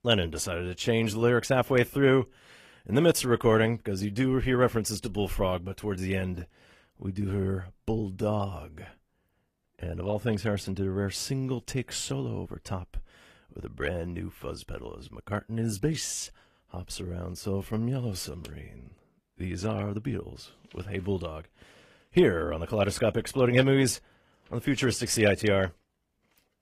Lennon decided to change the lyrics halfway through in the midst of recording because you do hear references to Bullfrog, but towards the end, we do hear Bulldog. And of all things, Harrison did a rare single take solo over top with a brand new fuzz pedal as McCartney's bass hops around so from Yellow Submarine. These are the Beatles with Hey Bulldog here on the kaleidoscopic exploding head movies on the futuristic CITR.